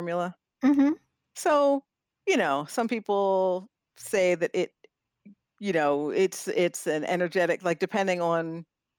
mm-hmm. so you know some people say that it you know it's it's an energetic like depending on